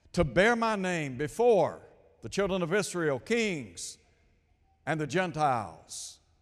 to bear my name before the children of Israel, kings, and the Gentiles.